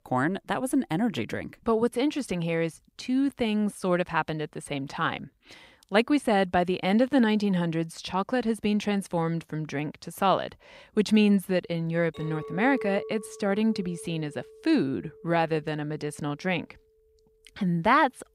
corn, that was an energy drink. But what's interesting here is two things sort of happened at the same time. Like we said, by the end of the 1900s, chocolate has been transformed from drink to solid, which means that in Europe and North America, it's starting to be seen as a food rather than a medicinal drink. And that's